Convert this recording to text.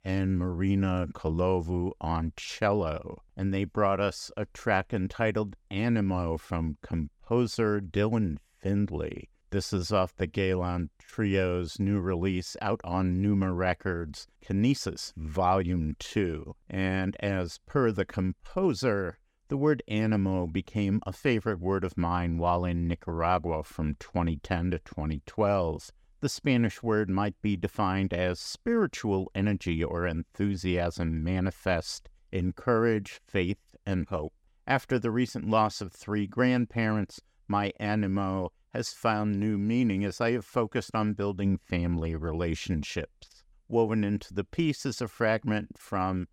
and Marina Kolovu on cello. And they brought us a track entitled Animo from composer Dylan Findlay. This is off the Galan Trio's new release out on Numa Records, Kinesis Volume 2. And as per the composer, the word animo became a favorite word of mine while in Nicaragua from 2010 to 2012. The Spanish word might be defined as spiritual energy or enthusiasm manifest in courage, faith, and hope. After the recent loss of three grandparents, my animo. Has found new meaning as I have focused on building family relationships. Woven into the piece is a fragment from